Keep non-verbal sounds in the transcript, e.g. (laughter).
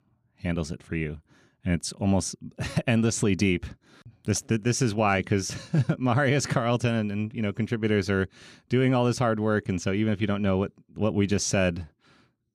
handles it for you, and it's almost endlessly deep. This th- this is why because (laughs) Marius Carlton and, and you know contributors are doing all this hard work. And so even if you don't know what what we just said,